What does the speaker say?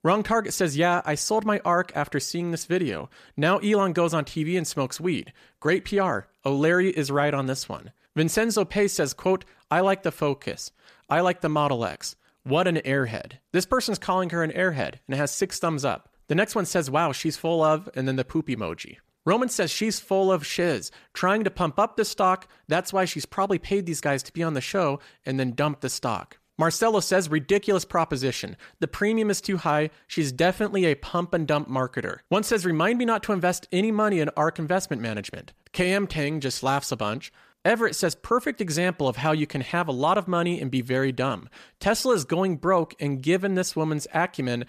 Wrong target says, "Yeah, I sold my Arc after seeing this video. Now Elon goes on TV and smokes weed. Great PR." O'Larry is right on this one. Vincenzo Pei says, quote, I like the focus. I like the Model X. What an airhead. This person's calling her an airhead and it has six thumbs up. The next one says, wow, she's full of, and then the poop emoji. Roman says, she's full of shiz, trying to pump up the stock. That's why she's probably paid these guys to be on the show and then dump the stock. Marcelo says, ridiculous proposition. The premium is too high. She's definitely a pump and dump marketer. One says, remind me not to invest any money in ARC investment management. KM Tang just laughs a bunch. Everett says, perfect example of how you can have a lot of money and be very dumb. Tesla is going broke, and given this woman's acumen,